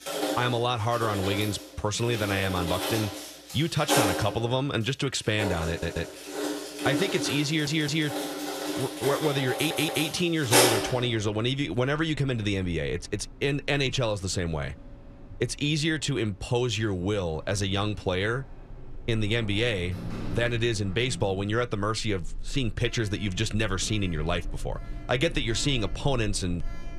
I'm a lot harder on Wiggins personally than I am on Buxton. You touched on a couple of them, and just to expand on it, I think it's easier whether you're 18 years old or 20 years old. Whenever you come into the NBA, it's it's in NHL is the same way. It's easier to impose your will as a young player in the NBA. Than it is in baseball when you're at the mercy of seeing pitchers that you've just never seen in your life before. I get that you're seeing opponents and,